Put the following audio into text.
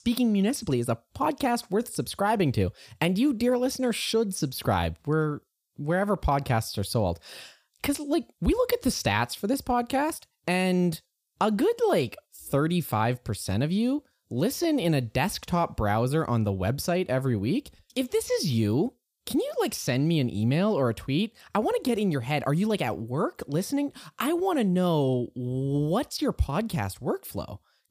municipally is a podcast worth subscribing to and you dear listener should subscribe We're wherever podcasts are sold because like we look at the stats for this podcast and a good like 35% of you listen in a desktop browser on the website every week if this is you can you like send me an email or a tweet? I want to get in your head. Are you like at work listening? I want to know what's your podcast workflow.